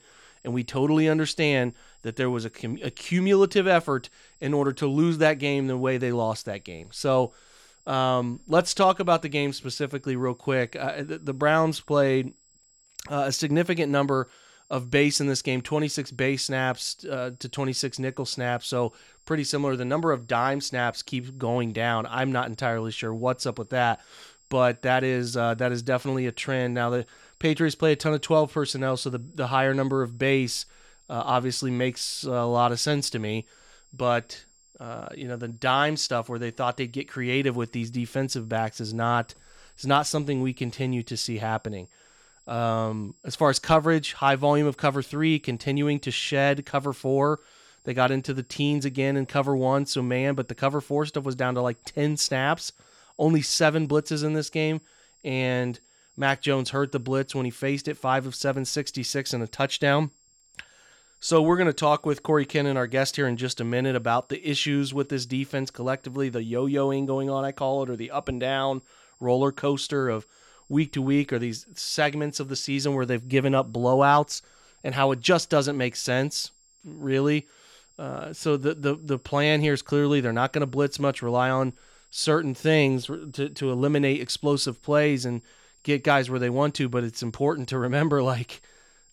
and we totally understand that there was a cumulative effort in order to lose that game the way they lost that game. So um, let's talk about the game specifically, real quick. Uh, the, the Browns played a significant number of base in this game 26 base snaps uh, to 26 nickel snaps. So pretty similar. The number of dime snaps keeps going down. I'm not entirely sure what's up with that. But that is, uh, that is definitely a trend. Now, the Patriots play a ton of 12 personnel, so the, the higher number of base uh, obviously makes a lot of sense to me. But, uh, you know, the dime stuff where they thought they'd get creative with these defensive backs is not, it's not something we continue to see happening. Um, as far as coverage, high volume of cover three, continuing to shed cover four. They got into the teens again in cover one. So, man, but the cover four stuff was down to like 10 snaps. Only seven blitzes in this game, and Mac Jones hurt the blitz when he faced it, five of seven, 66, and a touchdown. So we're going to talk with Corey Kennan, our guest here, in just a minute about the issues with this defense collectively, the yo-yoing going on, I call it, or the up-and-down roller coaster of week-to-week week, or these segments of the season where they've given up blowouts and how it just doesn't make sense, really. Uh, so the, the, the plan here is clearly they're not going to blitz much, rely on – Certain things to, to eliminate explosive plays and get guys where they want to, but it's important to remember like,